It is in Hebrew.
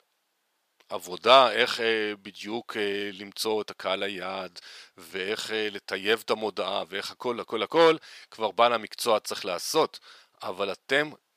העבודה איך בדיוק למצוא את הקהל ליעד. ואיך אה, לטייב את המודעה, ואיך הכל הכל הכל, כבר בעל המקצוע צריך לעשות. אבל אתם,